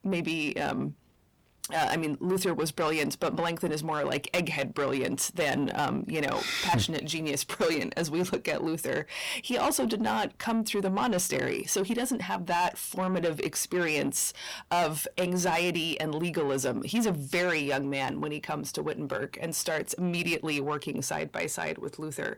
maybe um uh, I mean Luther was brilliant but Melanchthon is more like egghead brilliant than um, you know passionate genius brilliant as we look at Luther. He also did not come through the monastery so he doesn't have that formative experience of anxiety and legalism. He's a very young man when he comes to Wittenberg and starts immediately working side by side with Luther.